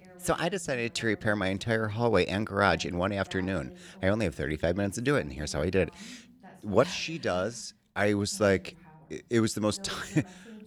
So I decided to repair my entire hallway and garage in one afternoon. I only have 35 minutes to do it. And here's how I did it. What she does, I was like, it was the most time...